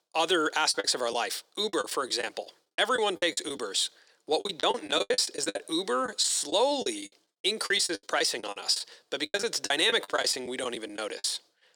other aspects of our life, Uber, for example, everyone takes Ubers. What we don't notice is that Uber slowly. Increases pricing on us, but because it's dynamic pricing, we don't even notice.